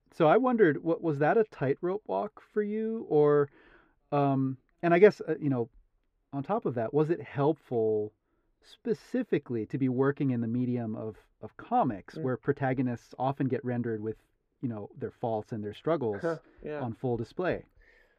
so I wondered what was that a tightrope walk for you? Or um, and I guess uh, you know, on top of that, was it helpful specifically to be working in the medium of of comics mm. where protagonists often get rendered with, you know, their faults and their struggles uh-huh. yeah. on full display?